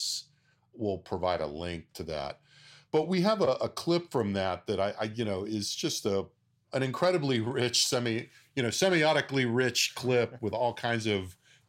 we'll provide a link to that but we have a, a clip from that that I, I you know is just a an incredibly rich semi you know semiotically rich clip with all kinds of